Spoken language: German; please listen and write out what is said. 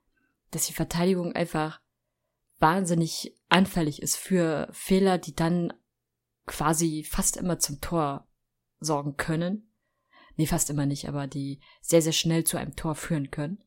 Dass die Verteidigung einfach wahnsinnig anfällig ist für Fehler, die dann quasi fast immer zum Tor sorgen können. Nee, fast immer nicht, aber die sehr, sehr schnell zu einem Tor führen können.